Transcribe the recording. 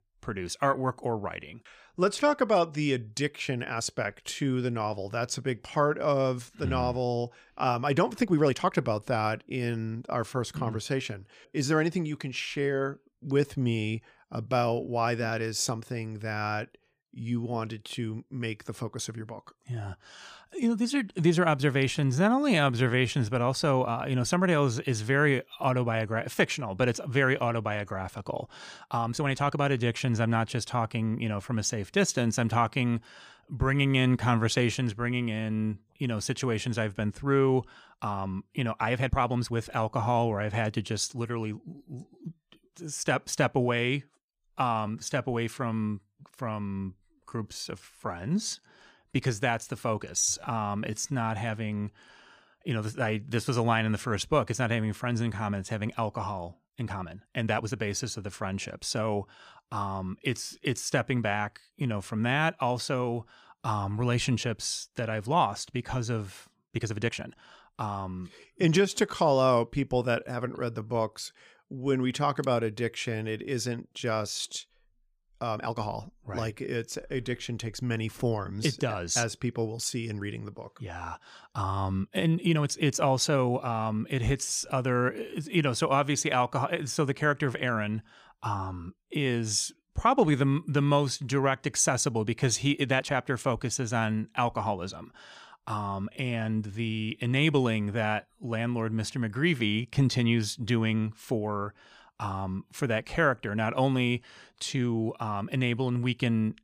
produce artwork or writing let's talk about the addiction aspect to the novel that's a big part of the mm-hmm. novel um, i don't think we really talked about that in our first conversation mm-hmm. is there anything you can share with me about why that is something that you wanted to make the focus of your book. Yeah. You know, these are these are observations, not only observations but also uh you know, Summerdale is, is very autobiographical, but it's very autobiographical. Um so when I talk about addictions, I'm not just talking, you know, from a safe distance. I'm talking bringing in conversations, bringing in, you know, situations I've been through. Um you know, I have had problems with alcohol where I've had to just literally step step away um step away from from groups of friends because that's the focus um, it's not having you know I, this was a line in the first book it's not having friends in common it's having alcohol in common and that was the basis of the friendship so um, it's it's stepping back you know from that also um, relationships that i've lost because of because of addiction um, and just to call out people that haven't read the books when we talk about addiction it isn't just um, alcohol, right. like its addiction, takes many forms. It does, a, as people will see in reading the book. Yeah, um, and you know, it's it's also um, it hits other. You know, so obviously alcohol. So the character of Aaron um, is probably the the most direct accessible because he that chapter focuses on alcoholism um, and the enabling that landlord Mister McGreevy continues doing for. Um, for that character, not only to um, enable and weaken